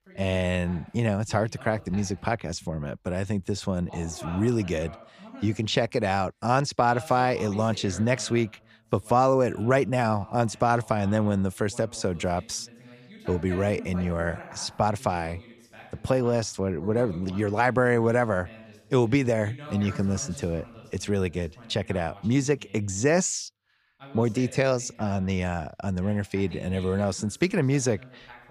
and you know it's hard to crack the music podcast format but i think this one is really good you can check it out on spotify it launches next week but follow it right now on spotify and then when the first episode drops it will be right in your spotify the playlist whatever your library whatever it will be there, and you can listen to it. It's really good. Check it out. Music exists. More details on the uh, on the Ringer feed and everyone else. And speaking of music,